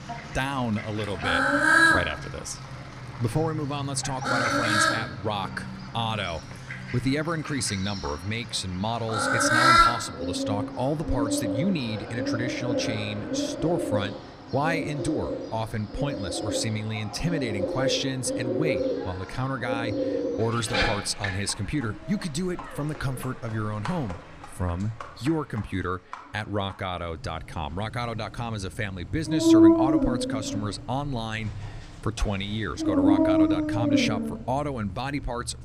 down a little bit right after this before we move on let's talk about our friends at rock auto with the ever-increasing number of makes and models it's now impossible to stock all the parts that you need in a traditional chain storefront why endure often pointless or seemingly intimidating questions and wait while the counter guy orders the parts on his computer? You could do it from the comfort of your own home, from your computer at rockauto.com. Rockauto.com is a family business serving auto parts customers online for 20 years. Go to rockauto.com to shop for auto and body parts